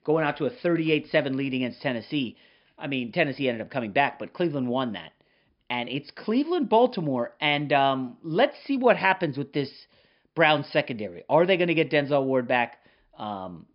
Going out to a 38 7 lead against Tennessee. I mean, Tennessee ended up coming back, but Cleveland won that. And it's Cleveland, Baltimore. And um, let's see what happens with this Brown secondary. Are they going to get Denzel Ward back? Um,